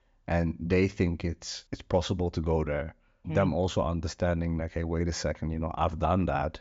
and they think it's it's possible to go there, hmm. them also understanding like, hey, wait a second, you know, I've done that.